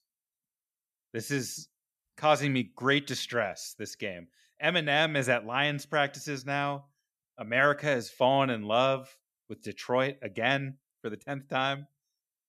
This is causing me great distress. This game, Eminem is at Lions practices now. America has fallen in love with Detroit again for the tenth time.